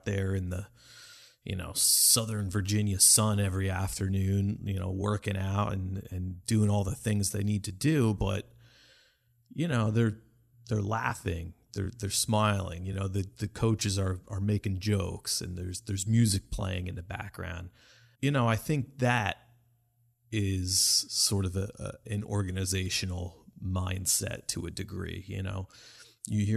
there in the you know, southern virginia sun every afternoon, you know, working out and and doing all the things they need to do, but you know, they're they're laughing. They're they're smiling. You know the the coaches are are making jokes and there's there's music playing in the background. You know I think that is sort of a, a an organizational mindset to a degree. You know you